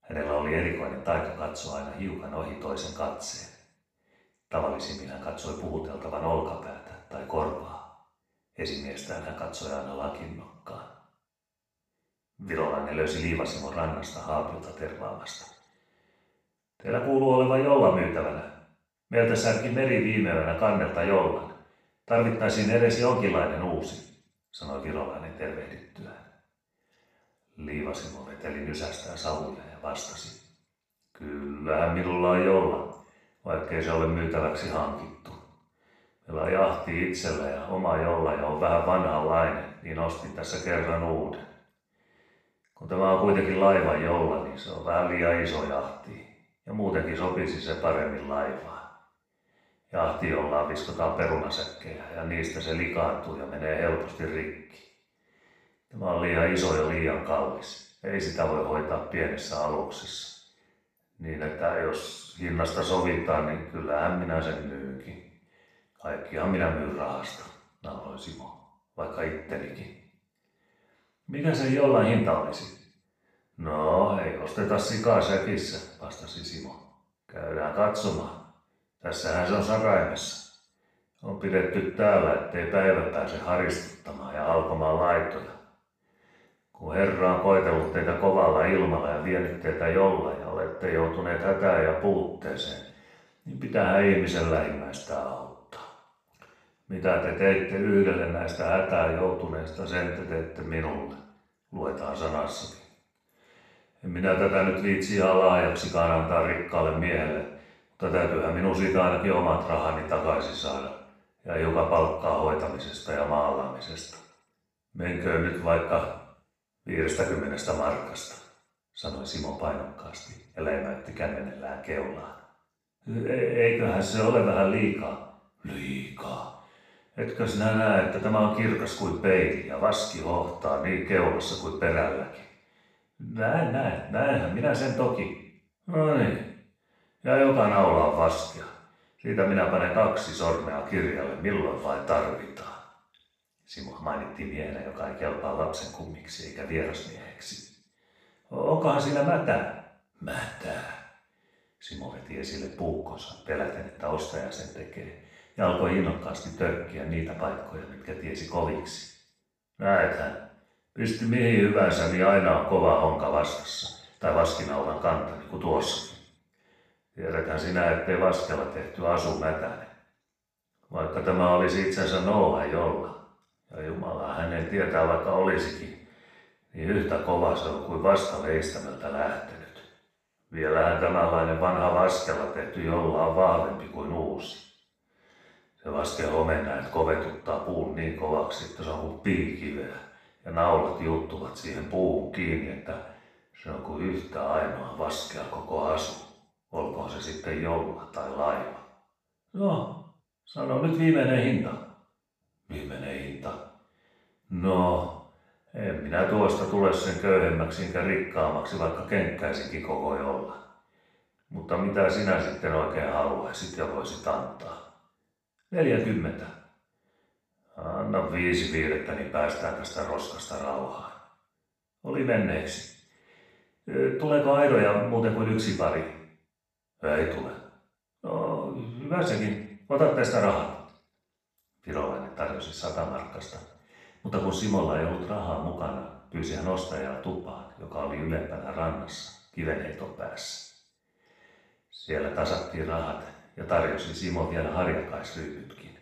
Hänellä oli erikoinen taito katsoa aina hiukan ohi toisen katseen. Tavallisimmin hän katsoi puhuteltavan olkapäätä tai korvaa. Esimiestään hän katsoi aina lakinnokkaan. Virolainen löysi liivasimon rannasta haapiota tervaamasta. Teillä kuuluu oleva jolla myytävänä. Meiltä särki meri viime yönä kannelta jollan. Tarvittaisiin edes jonkinlainen uusi, sanoi Virolainen tervehdittyään. Liivasimo veteli nysästää savuja ja vastasi. Kyllähän minulla on jolla, vaikkei se ole myytäväksi hankittu. Meillä on jahti itsellä ja oma jolla jo on vähän vanhanlainen, niin ostin tässä kerran uuden. Kun tämä on kuitenkin laiva jolla, niin se on vähän liian iso jahti ja muutenkin sopisi se paremmin laivaan. Jahti jollaan viskotaan perunasäkkejä ja niistä se likaantuu ja menee helposti rikki. Tämä on liian iso ja liian kallis. Ei sitä voi hoitaa pienessä aluksessa. Niin että jos hinnasta sovitaan, niin kyllähän minä sen myynkin. Kaikkihan minä myyn rahasta, nauroi Simo, vaikka ittenikin. Mikä se jollain hinta olisi? No, ei osteta sikaa säkissä, vastasi Simo. Käydään katsomaan. Tässähän se on saraimessa. On pidetty täällä, ettei päivä pääse haristuttamaan ja alkomaan laitoja, kun Herra on koetellut teitä kovalla ilmalla ja vienyt teiltä jolla ja olette joutuneet hätään ja puutteeseen, niin pitää ihmisen lähimmäistä auttaa. Mitä te teitte yhdelle näistä hätää joutuneista, sen te teitte minulle, luetaan sanassakin. En minä tätä nyt viitsi ihan lahjaksikaan antaa rikkaalle miehelle, mutta täytyyhän minun siitä ainakin omat rahani takaisin saada ja hiukan palkkaa hoitamisesta ja maalaamisesta. Menköön nyt vaikka Viidestäkymmenestä markasta, sanoi Simo painokkaasti ja leimäytti kämmenellään keulaan. E- eiköhän se ole vähän liikaa? Liikaa? Etkö sinä näe, että tämä on kirkas kuin peili ja vaski hohtaa niin keulassa kuin perälläkin? Näin, näen. näinhän näen, minä sen toki. No niin. Ja joka naula on vaskea. Siitä minä panen kaksi sormea kirjalle milloin vain tarvitaan. Simo mainitti miehenä, joka ei kelpaa lapsen kummiksi eikä vierasmieheksi. Onkohan siinä mätää? Mätää. Simo veti esille puukkonsa peläten, että ostaja sen tekee, ja alkoi innokkaasti törkkiä niitä paikkoja, mitkä tiesi koviksi. Näethän, pysty mihin hyvänsä, niin aina on kova honka vastassa, tai vaskinaulan kanta, niin kuin tuossakin. Tiedäthän sinä, ettei vaskella tehty asu mätäne. Vaikka tämä olisi itsensä noa jolla, ja Jumalaa ei tietää vaikka olisikin, niin yhtä kova se on kuin vasta veistämeltä lähtenyt. Vielähän tämänlainen vanha vaskella tehty jolla on vahvempi kuin uusi. Se vaske homenna, että kovetuttaa puun niin kovaksi, että se on kuin piikiveä. Ja naulat juttuvat siihen puuhun kiinni, että se on kuin yhtä ainoa vaskea koko asu. Olkoon se sitten jolla tai laiva. No, sano nyt viimeinen hinta viimeinen hinta. No, en minä tuosta tule sen köyhemmäksi enkä rikkaammaksi, vaikka kenkkäisinkin koko jollain. Mutta mitä sinä sitten oikein haluaisit ja voisit antaa? Neljäkymmentä. Anna viisi viidettä, niin päästään tästä roskasta rauhaan. Oli menneeksi. Tuleeko airoja muuten kuin yksi pari? Ei tule. No, hyvässäkin. Ota tästä rahat. Virolainen tarjosi satamarkkasta, mutta kun Simolla ei ollut rahaa mukanaan, pyysi hän ostajaa tupaan, joka oli ylempänä rannassa, kivenheiton päässä. Siellä tasattiin rahat ja tarjosi Simo vielä harjakaisryypytkin.